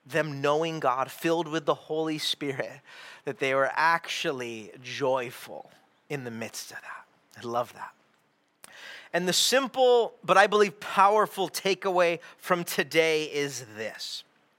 them knowing God, filled with the Holy Spirit, that they were actually joyful in the midst of that. I love that. And the simple, but I believe, powerful takeaway from today is this.